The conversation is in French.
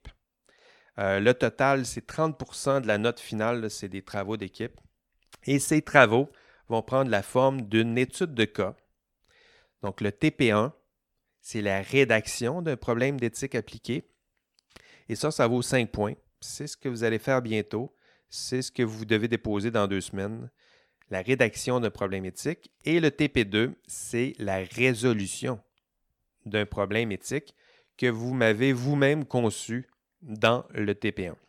Euh, le total, c'est 30% de la note finale, là, c'est des travaux d'équipe. Et ces travaux vont prendre la forme d'une étude de cas. Donc le TP1, c'est la rédaction d'un problème d'éthique appliqué. Et ça, ça vaut 5 points. C'est ce que vous allez faire bientôt. C'est ce que vous devez déposer dans deux semaines. La rédaction d'un problème éthique. Et le TP2, c'est la résolution d'un problème éthique que vous m'avez vous-même conçu dans le TP1.